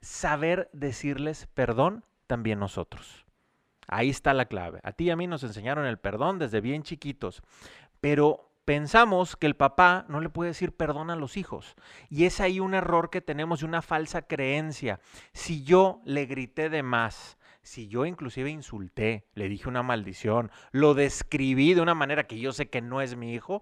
saber decirles perdón también nosotros. Ahí está la clave. A ti y a mí nos enseñaron el perdón desde bien chiquitos, pero... Pensamos que el papá no le puede decir perdón a los hijos. Y es ahí un error que tenemos y una falsa creencia. Si yo le grité de más, si yo inclusive insulté, le dije una maldición, lo describí de una manera que yo sé que no es mi hijo,